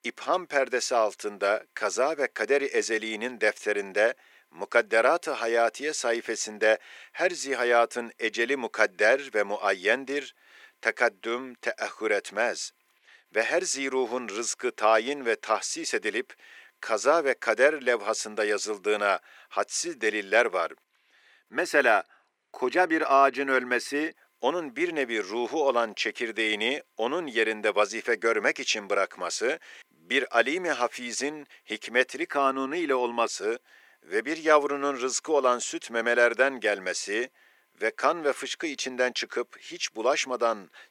ipham perdesi altında kaza ve kaderi ezeliğinin defterinde, mukadderat-ı hayatiye sayfasında her zihayatın eceli mukadder ve muayyendir, tekaddüm teahür etmez ve her ziruhun rızkı tayin ve tahsis edilip, kaza ve kader levhasında yazıldığına hadsiz deliller var.'' Mesela koca bir ağacın ölmesi, onun bir nevi ruhu olan çekirdeğini onun yerinde vazife görmek için bırakması, bir alimi hafizin hikmetli kanunu ile olması ve bir yavrunun rızkı olan süt memelerden gelmesi ve kan ve fışkı içinden çıkıp hiç bulaşmadan